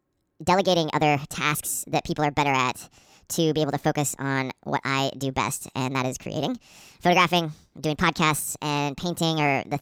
delegating other tasks that people are better at. To be able to focus on what I do best, and that is creating, photographing, doing podcasts, and painting are the